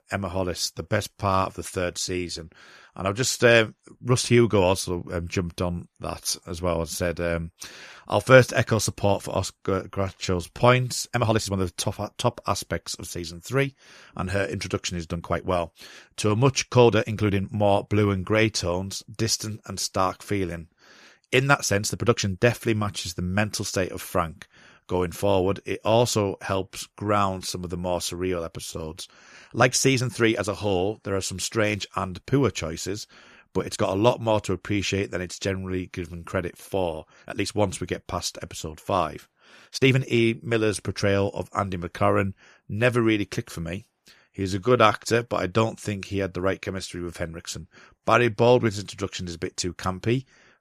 Emma Hollis, the best part of the third season. And I'll just, uh, Russ Hugo also um, jumped on that as well and said, um, I'll first echo support for Oscar Gracho's points. Emma Hollis is one of the top, top aspects of season three, and her introduction is done quite well. To a much colder, including more blue and grey tones, distant and stark feeling. In that sense, the production definitely matches the mental state of Frank going forward, it also helps ground some of the more surreal episodes. like season three as a whole, there are some strange and poor choices, but it's got a lot more to appreciate than it's generally given credit for, at least once we get past episode five. stephen e. miller's portrayal of andy mccurran never really clicked for me. he's a good actor, but i don't think he had the right chemistry with henriksen. barry baldwin's introduction is a bit too campy.